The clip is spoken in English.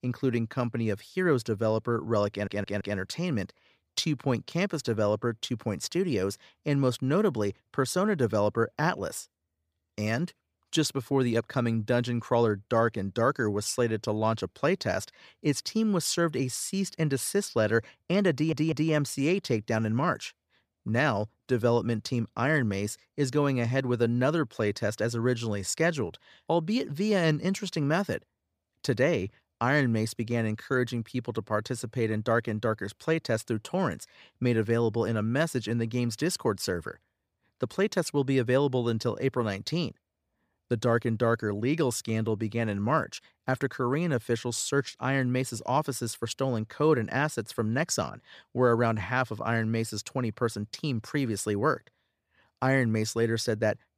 including Company of Heroes developer Relic Entertainment. Two Point Campus developer Two Point Studios, and most notably Persona developer Atlas. And, just before the upcoming Dungeon Crawler Dark and Darker was slated to launch a playtest, its team was served a ceased and desist letter and a DMCA takedown in March. Now, development team Iron Mace is going ahead with another playtest as originally scheduled, albeit via an interesting method. Today, Iron Mace began encouraging people to participate in Dark and Darker's playtest through torrents, made available in a message in the game's Discord server. The playtest will be available until April 19. The Dark and Darker legal scandal began in March after Korean officials searched Iron Mace's offices for stolen code and assets from Nexon, where around half of Iron Mace's 20 person team previously worked iron mace later said that